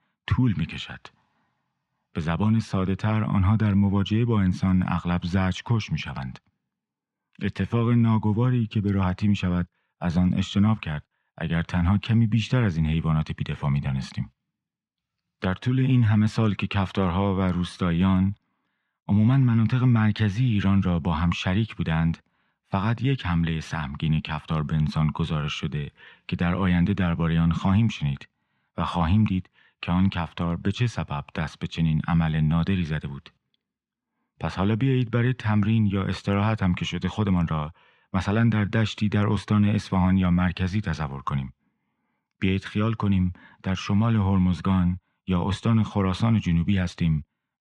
طول می کشد. به زبان ساده تر آنها در مواجهه با انسان اغلب زرچ کش می شوند. اتفاق ناگواری که به راحتی می شود از آن اجتناب کرد اگر تنها کمی بیشتر از این حیوانات بیدفاع می دانستیم. در طول این همه سال که کفتارها و روستاییان عموما مناطق مرکزی ایران را با هم شریک بودند فقط یک حمله سهمگین کفتار به انسان گزارش شده که در آینده درباره آن خواهیم شنید و خواهیم دید که آن کفتار به چه سبب دست به چنین عمل نادری زده بود پس حالا بیایید برای تمرین یا استراحت هم که شده خودمان را مثلا در دشتی در استان اصفهان یا مرکزی تصور کنیم بیایید خیال کنیم در شمال هرمزگان یا استان خراسان جنوبی هستیم